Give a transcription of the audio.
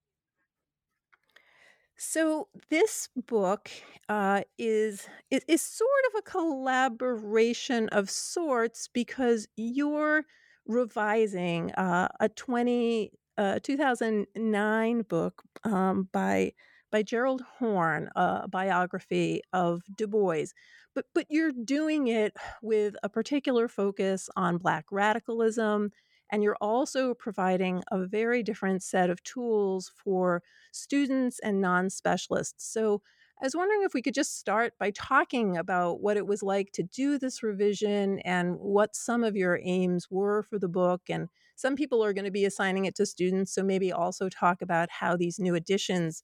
So, this book uh, is, is, is sort of a collaboration of sorts because you're revising uh, a 20, uh, 2009 book um, by, by Gerald Horn, a biography of Du Bois. But, but you're doing it with a particular focus on Black radicalism and you're also providing a very different set of tools for students and non-specialists so i was wondering if we could just start by talking about what it was like to do this revision and what some of your aims were for the book and some people are going to be assigning it to students so maybe also talk about how these new additions